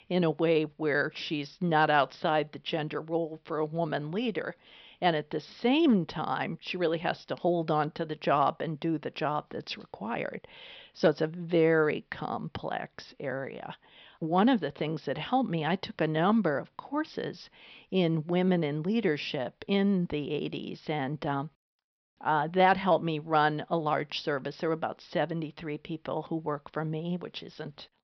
in a way where she's not outside the gender role for a woman leader. And at the same time, she really has to hold on to the job and do the job that's required. So it's a very complex area. One of the things that helped me, I took a number of courses in women in leadership in the 80s, and uh, uh, that helped me run a large service. There were about 73 people who work for me, which isn't